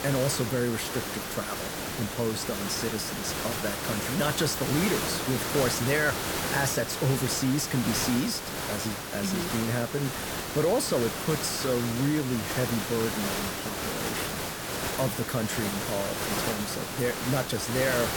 and also very restrictive travel imposed on citizens of that country not just the leaders who of course their assets overseas can be seized as is, as has mm-hmm. been happening but also it puts a really heavy burden on the population of the country involved in terms of their not just their